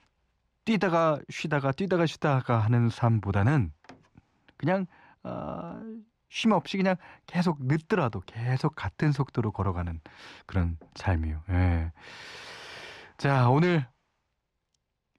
뛰다가 쉬다가 뛰다가 쉬다가 하는 삶보다는 그냥 어... 쉼 없이 그냥 계속 늦더라도 계속 같은 속도로 걸어가는 그런 삶이요. 예. 자 오늘